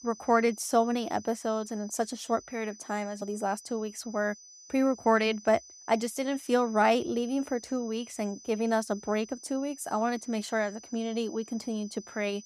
recorded so many episodes, and in such a short period of time as well, these last two weeks were pre-recorded, but I just didn't feel right leaving for two weeks and giving us a break of two weeks, I wanted to make sure as a community we continued to pray